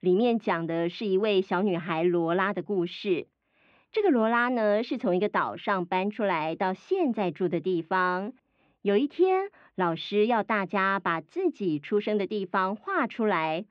里面讲的是一位小女孩罗拉的故事。这个罗拉呢，是从一个岛上搬出来到现在住的地方。有一天，老师要大家把自己出生的地方画出来